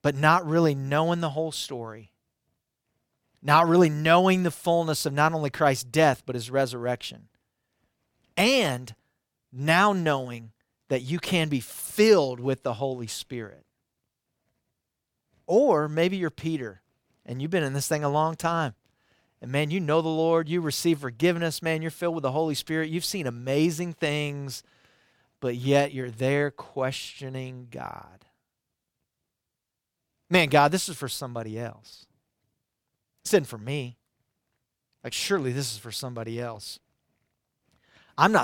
but not really knowing the whole story. Not really knowing the fullness of not only Christ's death, but his resurrection. And now knowing that you can be filled with the Holy Spirit. Or maybe you're Peter and you've been in this thing a long time. And man, you know the Lord. You receive forgiveness. Man, you're filled with the Holy Spirit. You've seen amazing things, but yet you're there questioning God. Man, God, this is for somebody else isn't for me. Like, surely this is for somebody else. I'm